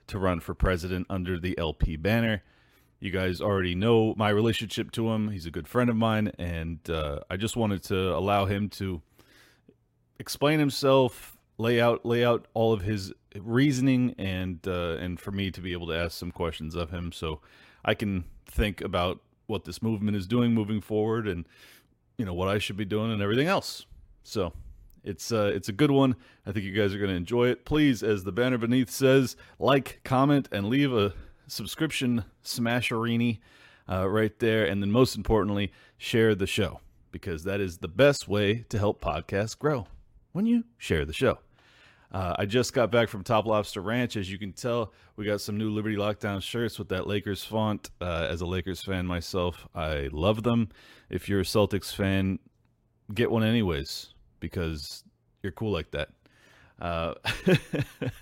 to run for president under the LP banner. You guys already know my relationship to him. He's a good friend of mine and uh, I just wanted to allow him to explain himself, lay out lay out all of his reasoning and uh, and for me to be able to ask some questions of him so I can think about what this movement is doing moving forward and you know what I should be doing and everything else. So it's uh, it's a good one. I think you guys are going to enjoy it. Please, as the banner beneath says, like, comment, and leave a subscription smash smasherini uh, right there. And then, most importantly, share the show because that is the best way to help podcasts grow. When you share the show, uh, I just got back from Top Lobster Ranch. As you can tell, we got some new Liberty Lockdown shirts with that Lakers font. Uh, as a Lakers fan myself, I love them. If you're a Celtics fan, get one anyways. Because you're cool like that. Uh,